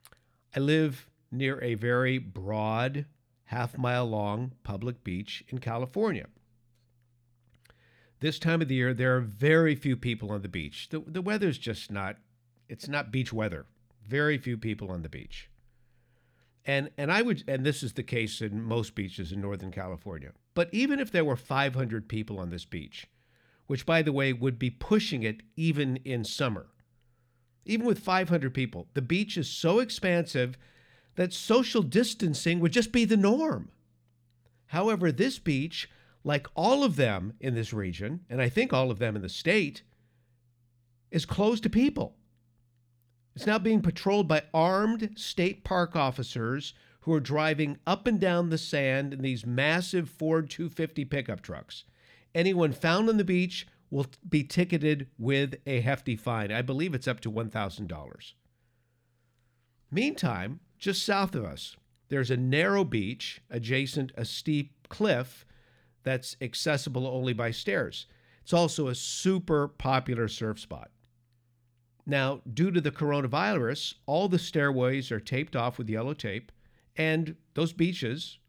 I live near a very broad, Half mile long public beach in California. This time of the year, there are very few people on the beach. The, the weather's just not; it's not beach weather. Very few people on the beach. And and I would and this is the case in most beaches in Northern California. But even if there were five hundred people on this beach, which by the way would be pushing it even in summer, even with five hundred people, the beach is so expansive. That social distancing would just be the norm. However, this beach, like all of them in this region, and I think all of them in the state, is closed to people. It's now being patrolled by armed state park officers who are driving up and down the sand in these massive Ford 250 pickup trucks. Anyone found on the beach will be ticketed with a hefty fine. I believe it's up to $1,000. Meantime, just south of us, there's a narrow beach adjacent a steep cliff that's accessible only by stairs. It's also a super popular surf spot. Now, due to the coronavirus, all the stairways are taped off with yellow tape, and those beaches